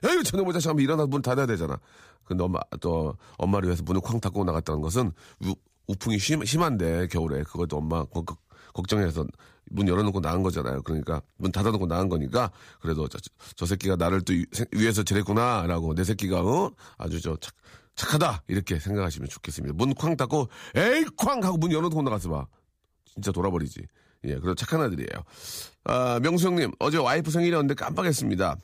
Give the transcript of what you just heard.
에거 저녁 먹자. 잠깐 일어나서 문 닫아야 되잖아. 근데 엄마, 또 엄마를 위해서 문을 쾅 닫고 나갔다는 것은 우, 우풍이 심, 심한데, 겨울에. 그것도 엄마 거, 거, 걱정해서. 문 열어 놓고 나간 거잖아요. 그러니까 문 닫아 놓고 나간 거니까 그래도 저, 저 새끼가 나를 또 위, 위에서 재냈구나라고내새끼가 어? 아주 저 착, 착하다. 이렇게 생각하시면 좋겠습니다. 문쾅 닫고 에이 쾅 가고 문 열어 놓고 나갔어 봐. 진짜 돌아버리지. 예. 그래도 착한 아들이에요. 아, 명수 형님, 어제 와이프 생일이었는데 깜빡했습니다.